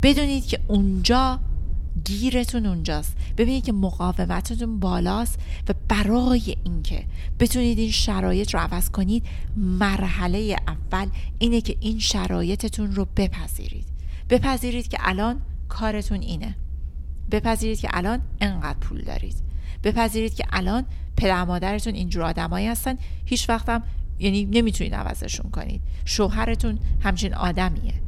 بدونید که اونجا گیرتون اونجاست ببینید که مقاومتتون بالاست و برای اینکه بتونید این شرایط رو عوض کنید مرحله اول اینه که این شرایطتون رو بپذیرید بپذیرید که الان کارتون اینه بپذیرید که الان انقدر پول دارید بپذیرید که الان پدر مادرتون اینجور آدمایی هستن هیچ وقت هم یعنی نمیتونید عوضشون کنید شوهرتون همچین آدمیه